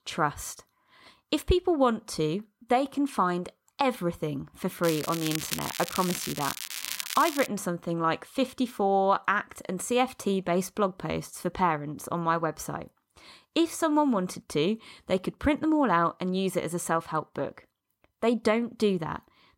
trust. If people want to, they can find Everything for free on the internet, I promise you that. I've written something like 54 ACT and CFT based blog posts for parents on my website. If someone wanted to, they could print them all out and use it as a self help book. They don't do that.